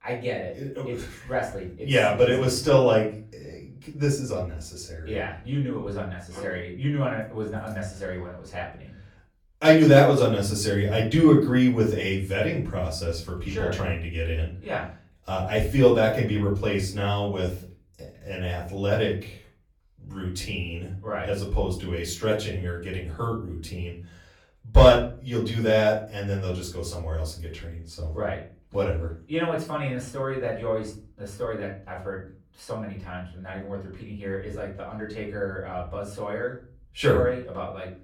i get it it's wrestling it's yeah sleazy. but it was still like this is unnecessary yeah you knew it was unnecessary you knew it was not unnecessary when it was happening i knew that was unnecessary i do agree with a vetting process for people sure. trying to get in yeah uh, i feel that can be replaced now with an athletic routine right. as opposed to a stretching or getting hurt routine but you'll do that and then they'll just go somewhere else and get trained. So Right. Whatever. You know what's funny in the story that you always the story that I've heard so many times but not even worth repeating here is like the Undertaker uh, Buzz Sawyer sure. story about like